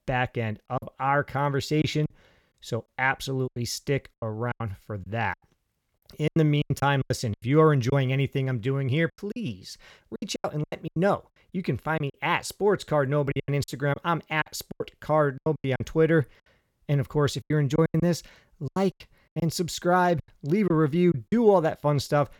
back end of our conversation. So absolutely stick around for that. In the meantime, listen, if you are enjoying anything I'm doing here, please reach out and let me know. You can find me at SportsCardNobody on Instagram. I'm at Sport Card nobody on Twitter. And of course, if you're enjoying this, like and subscribe, leave a review, do all that fun stuff